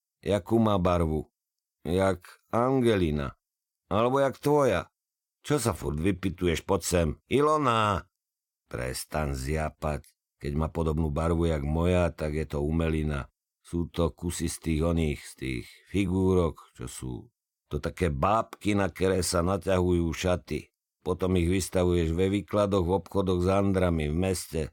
Jakú má barvu? Jak Angelina. Alebo jak tvoja. Čo sa furt vypituješ pod sem? Ilona! Prestan zjapať. Keď má podobnú barvu jak moja, tak je to umelina. Sú to kusy z tých oných, z tých figúrok, čo sú. To také bábky, na ktoré sa naťahujú šaty. Potom ich vystavuješ ve výkladoch v obchodoch s Andrami v meste.